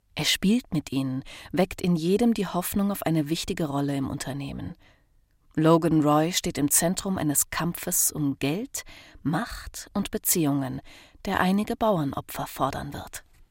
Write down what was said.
Er spielt mit ihnen, weckt in jedem die Hoffnung auf eine wichtige Rolle im Unternehmen. Logan Roy steht im Zentrum eines Kampfes um Geld, Macht und Beziehungen, der einige Bauernopfer fordern wird.